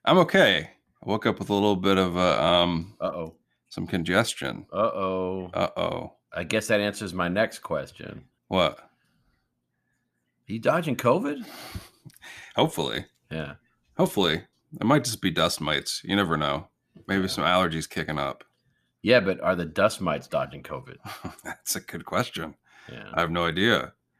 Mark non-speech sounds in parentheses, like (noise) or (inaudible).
i'm okay i woke up with a little bit of uh, um, uh-oh some congestion uh-oh uh-oh i guess that answers my next question what are you dodging covid (laughs) hopefully yeah hopefully it might just be dust mites. You never know. Maybe yeah. some allergies kicking up. Yeah, but are the dust mites dodging COVID? (laughs) That's a good question. Yeah. I have no idea.